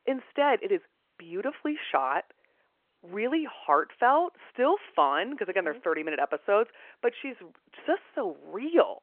Instead, it is beautifully shot, really heartfelt, still fun because again mm-hmm. they're thirty minute episodes. But she's just so real,